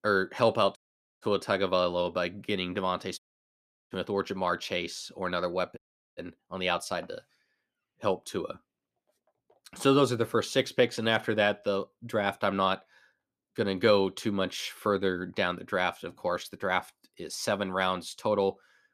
or help out Tua Tagovailoa by getting Devonte Smith or Jamar Chase or another weapon on the outside to help Tua so those are the first six picks and after that the draft i'm not going to go too much further down the draft of course the draft is seven rounds total